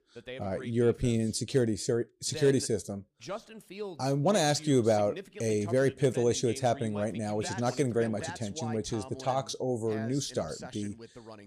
European security cer- security system, I want to ask you about a very pivotal issue that's happening right now, which is not getting very much attention, which is the talks over New Start, the